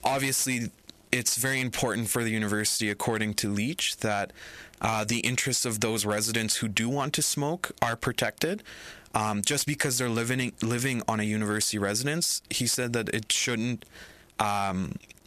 obviously, it's very important for the university, according to Leach, that uh, the interests of those residents who do want to smoke are protected. Um, just because they're living, living on a university residence, he said that it shouldn't um,